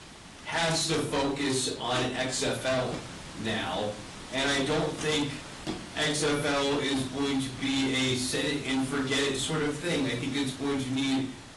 has to focus on XFL now. And I don't think XFL is going to be a set it and forget it sort of thing. I think it's going to need